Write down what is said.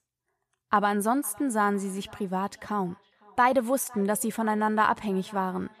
Aber ansonsten sahen sie sich privat kaum. Beide wussten, dass sie voneinander abhängig waren.